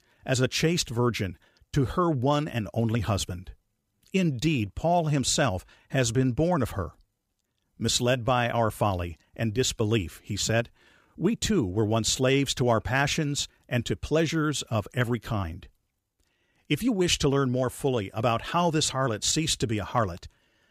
as a chaste virgin to her one and only husband indeed Paul himself has been born of her. Misled by our folly and disbelief, he said, we too were once slaves to our passions and to pleasures of every kind. If you wish to learn more fully about how this harlot ceased to be a harlot,